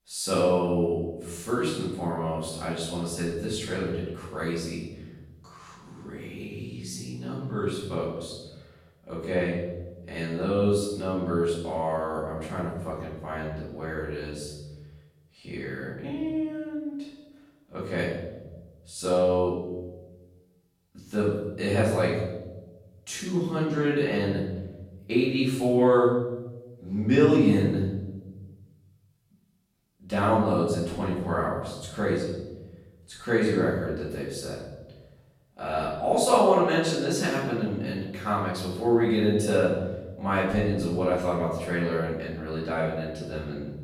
So, first and foremost, I just want to say that this trailer did crazy, crazy numbers, folks. Okay. And those numbers are. I'm trying to fucking find where it is. Here and okay, so the it has like 284 million downloads in 24 hours. It's crazy, it's a crazy record that they've set. Uh, also, I want to mention this happened in, in comics before we get into my opinions of what I thought about the trailer and and really diving into them and